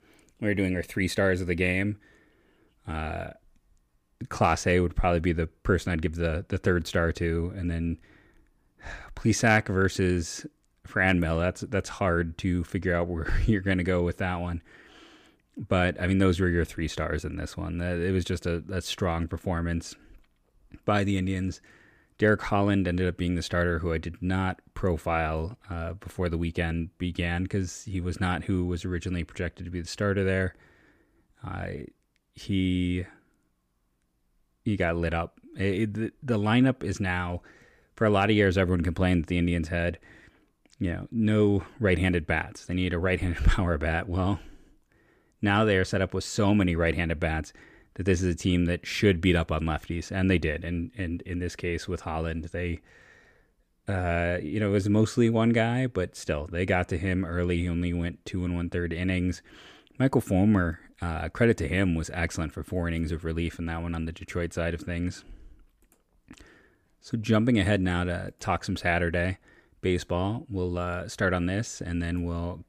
we're doing our three stars of the game. Uh, Class A would probably be the person I'd give the, the third star to, and then Plissac versus Franmel, That's that's hard to figure out where you're going to go with that one. But I mean, those were your three stars in this one. It was just a, a strong performance by the Indians. Derek Holland ended up being the starter, who I did not profile uh, before the weekend began because he was not who was originally projected to be the starter there. I he he got lit up. It, it, the lineup is now, for a lot of years, everyone complained that the indians had you know, no right-handed bats. they need a right-handed power bat. well, now they are set up with so many right-handed bats that this is a team that should beat up on lefties. and they did. and, and in this case, with holland, they, uh, you know, it was mostly one guy, but still they got to him early. he only went two and one-third innings. Michael Fulmer, uh, credit to him, was excellent for four innings of relief in that one on the Detroit side of things. So, jumping ahead now to talk some Saturday baseball, we'll uh, start on this and then we'll